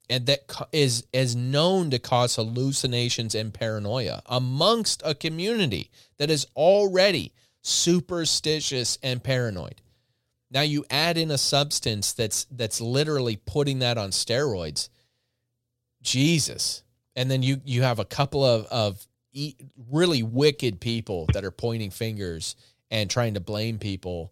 and that is, is known to cause hallucinations and paranoia amongst a community that is already superstitious and paranoid. Now you add in a substance that's, that's literally putting that on steroids, Jesus. And then you, you have a couple of, of really wicked people that are pointing fingers and trying to blame people.